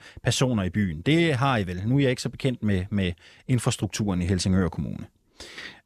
personer i byen. Det har I vel. Nu er jeg ikke så bekendt med, med infrastrukturen i Helsingør Kommune. Øh,